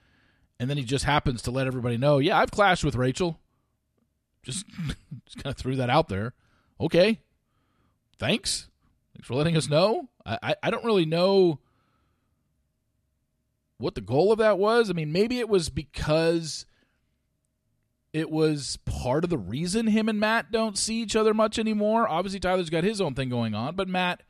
and then he just happens to let everybody know yeah, I've clashed with Rachel. Just, just kind of threw that out there. Okay, thanks. Thanks for letting us know I, I i don't really know what the goal of that was i mean maybe it was because it was part of the reason him and matt don't see each other much anymore obviously tyler's got his own thing going on but matt